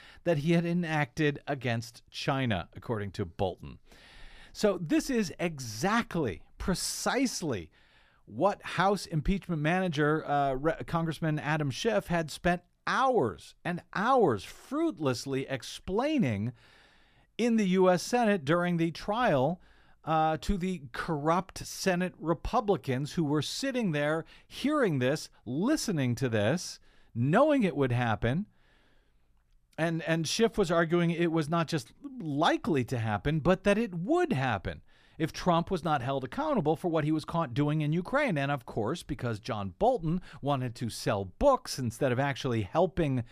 that he had enacted against China, according to Bolton. So, this is exactly, precisely, what House impeachment manager, uh, Congressman Adam Schiff, had spent hours and hours fruitlessly explaining in the US Senate during the trial uh, to the corrupt Senate Republicans who were sitting there hearing this, listening to this, knowing it would happen. And, and Schiff was arguing it was not just likely to happen, but that it would happen. If Trump was not held accountable for what he was caught doing in Ukraine. And of course, because John Bolton wanted to sell books instead of actually helping